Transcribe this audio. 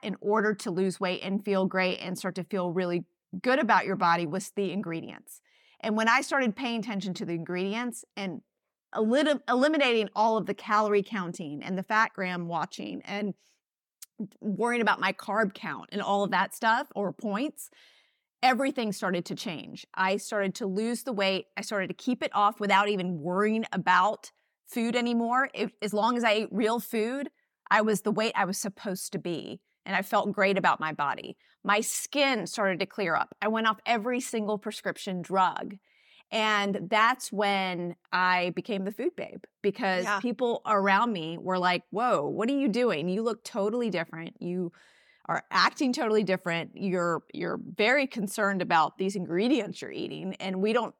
in order to lose weight and feel great and start to feel really good about your body was the ingredients. And when I started paying attention to the ingredients and a little, eliminating all of the calorie counting and the fat gram watching and worrying about my carb count and all of that stuff or points, everything started to change. I started to lose the weight, I started to keep it off without even worrying about food anymore. It, as long as I ate real food, I was the weight I was supposed to be and I felt great about my body. My skin started to clear up. I went off every single prescription drug and that's when I became the food babe because yeah. people around me were like, "Whoa, what are you doing? You look totally different. You are acting totally different. you're you're very concerned about these ingredients you're eating and we don't